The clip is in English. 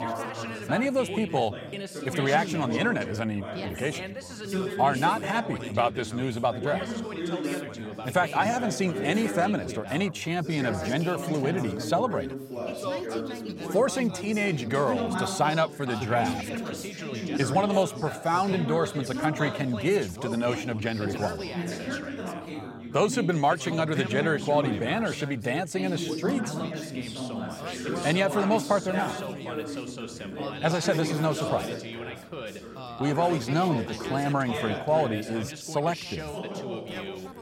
many of those people, if the reaction on the internet is any indication, are not happy about this news about the draft. In fact, I haven't seen any feminist or any champion of gender fluidity celebrate it. Forcing teenage girls to sign up for the draft is one of the most profound endorsements a country can give to the notion of gender equality. Those who've been marching under the gender equality banner should be dancing in the streets. And yet, for the most part, they're not. As I said, this is no surprise. We have always known that the clamoring for equality is selective.